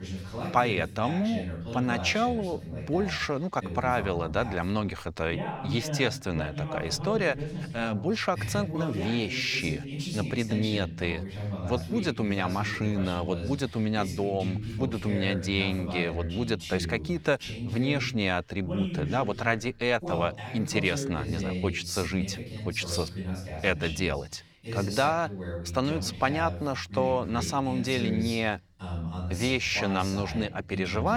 Поэтому поначалу больше, ну, как правило, да, для многих это естественная такая история, больше акцент на вещи, на предметы. Вот будет у меня машина, вот будет у меня дом, будут у меня деньги, вот будет, то есть какие-то внешние атрибуты, да, вот ради этого интересно, не знаю, хочется жить, хочется это делать. Когда становится понятно, что на самом деле не вещи нам нужны, а